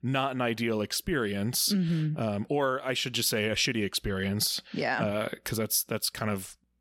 not an ideal experience mm-hmm. um, or I should just say a shitty experience. yeah, because uh, that's that's kind of